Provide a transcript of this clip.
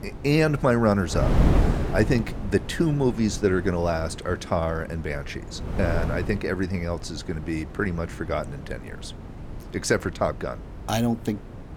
and my runners up, I think the two movies that are going to last are Tar and Banshees. And I think everything else is going to be pretty much forgotten in 10 years, except for Top Gun. I don't think.